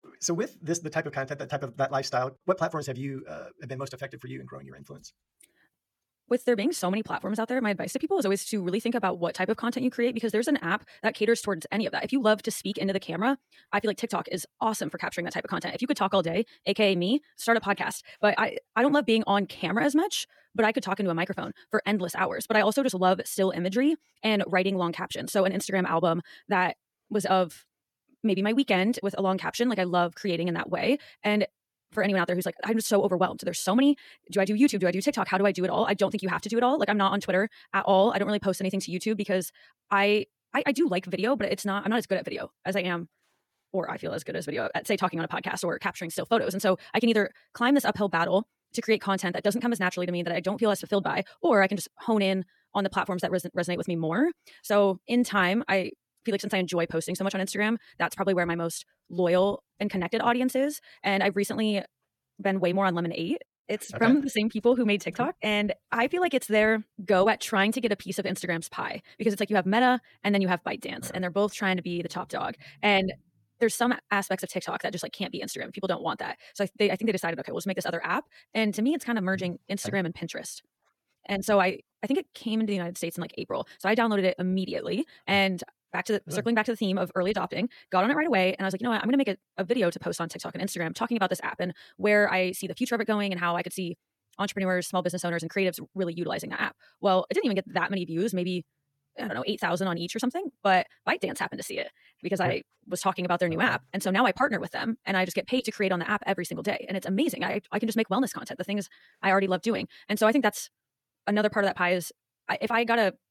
so with this the type of content that type of that lifestyle what platforms have you uh have been most effective for you in growing your influence with there being so many platforms out there, my advice to people is always to really think about what type of content you create because there's an app that caters towards any of that. If you love to speak into the camera, I feel like TikTok is awesome for capturing that type of content. If you could talk all day, aka me, start a podcast. But I I don't love being on camera as much, but I could talk into a microphone for endless hours. But I also just love still imagery. And writing long captions, so an Instagram album that was of maybe my weekend with a long caption. Like I love creating in that way. And for anyone out there who's like, I'm just so overwhelmed. There's so many. Do I do YouTube? Do I do TikTok? How do I do it all? I don't think you have to do it all. Like I'm not on Twitter at all. I don't really post anything to YouTube because I I, I do like video, but it's not. I'm not as good at video as I am. Or I feel as good as video at, say, talking on a podcast or capturing still photos. And so I can either climb this uphill battle to create content that doesn't come as naturally to me, that I don't feel as fulfilled by, or I can just hone in on the platforms that res- resonate with me more. So in time, I feel like since I enjoy posting so much on Instagram, that's probably where my most loyal and connected audience is. And I've recently. Been way more on Lemon Eight. It's okay. from the same people who made TikTok, and I feel like it's their go at trying to get a piece of Instagram's pie because it's like you have Meta and then you have ByteDance yeah. and they're both trying to be the top dog. And there's some aspects of TikTok that just like can't be Instagram. People don't want that, so I th- they I think they decided okay, we'll just make this other app. And to me, it's kind of merging Instagram and Pinterest and so i i think it came into the united states in like april so i downloaded it immediately and back to the, uh. circling back to the theme of early adopting got on it right away and i was like you know what i'm going to make a, a video to post on tiktok and instagram talking about this app and where i see the future of it going and how i could see entrepreneurs small business owners and creatives really utilizing that app well it didn't even get that many views maybe I don't know eight thousand on each or something, but Byte Dance happened to see it because right. I was talking about their new okay. app, and so now I partner with them, and I just get paid to create on the app every single day, and it's amazing. I I can just make wellness content, the things I already love doing, and so I think that's another part of that pie. Is I, if I got a